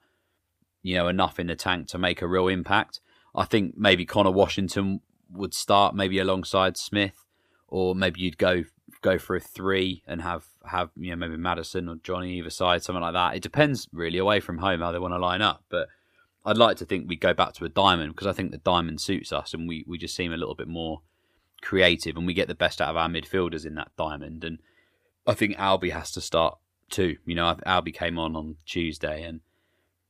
you know, enough in the tank to make a real impact. I think maybe Connor Washington would start maybe alongside Smith, or maybe you'd go Go for a three and have have you know maybe Madison or Johnny either side something like that. It depends really away from home how they want to line up, but I'd like to think we go back to a diamond because I think the diamond suits us and we we just seem a little bit more creative and we get the best out of our midfielders in that diamond. And I think Albie has to start too. You know, Albie came on on Tuesday and